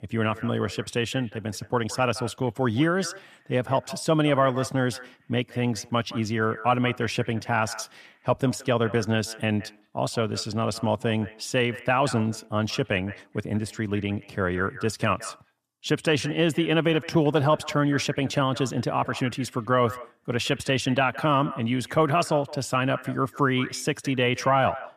If you are not familiar with ShipStation, they've been supporting Side School for years. They have helped so many of our listeners make things much easier, automate their shipping tasks, help them scale their business, and also, this is not a small thing, save thousands on shipping with industry-leading carrier discounts. ShipStation is the innovative tool that helps turn your shipping challenges into opportunities for growth. Go to shipstation.com and use code hustle to sign up for your free 60-day trial.